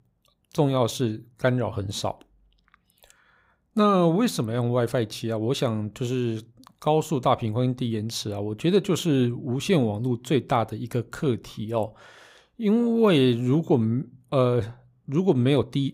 重要的是干扰很少。那为什么要 WiFi 七啊？我想就是。高速、大频宽、低延迟啊，我觉得就是无线网络最大的一个课题哦。因为如果呃如果没有低